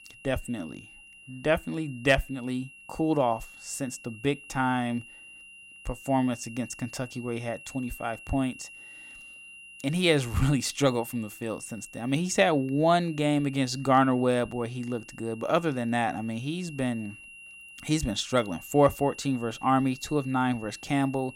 definitely definitely definitely cooled off since the big time performance against kentucky where he had 25 points and he has really struggled from the field since then i mean he's had one game against garner webb where he looked good but other than that i mean he's been He's been struggling. 4-14 Four versus Army, 2 of 9 versus Campbell,